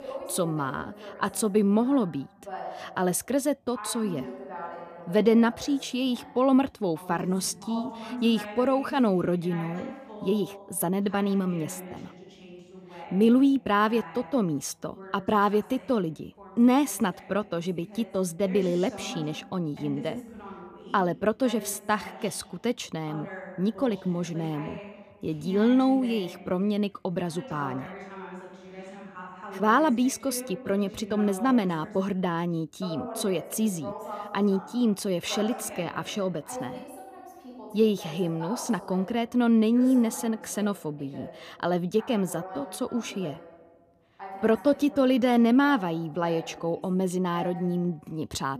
co má a co by mohlo být, ale skrze to, co je. Vede napříč jejich polomrtvou farností, jejich porouchanou rodinou, jejich zanedbaným městem. Milují právě toto místo a právě tyto lidi, ne snad proto, že by ti to zde byli lepší než oni jinde, ale protože vztah ke skutečnému, nikolik možnému, je dílnou jejich proměny k obrazu páně. Chvála blízkosti pro ně přitom neznamená pohrdání tím, co je cizí, ani tím, co je všelidské a všeobecné. Jejich hymnus na konkrétno není nesen ksenofobí, ale vděkem za to, co už je. Proto tito lidé nemávají vlaječkou o Mezinárodním dni